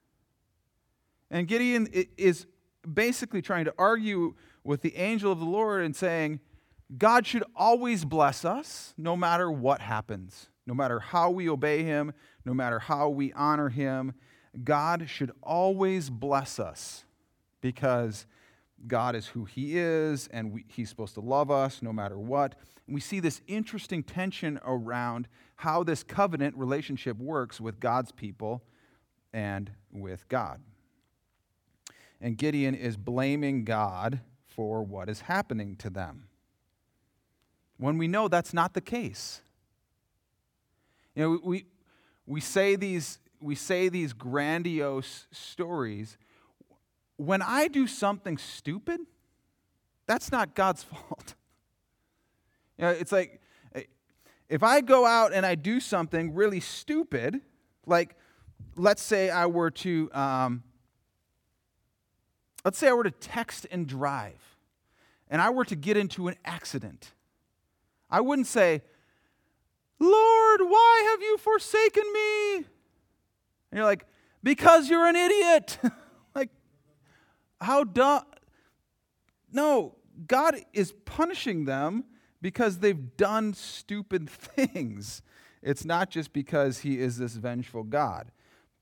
And Gideon is basically trying to argue with the angel of the Lord and saying. God should always bless us no matter what happens, no matter how we obey him, no matter how we honor him. God should always bless us because God is who he is and we, he's supposed to love us no matter what. And we see this interesting tension around how this covenant relationship works with God's people and with God. And Gideon is blaming God for what is happening to them. When we know that's not the case, you know we, we, say these, we say these grandiose stories. When I do something stupid, that's not God's fault. You know, it's like if I go out and I do something really stupid, like let's say I were to um, let's say I were to text and drive, and I were to get into an accident. I wouldn't say, Lord, why have you forsaken me? And you're like, because you're an idiot. Like, how dumb? No, God is punishing them because they've done stupid things. It's not just because he is this vengeful God,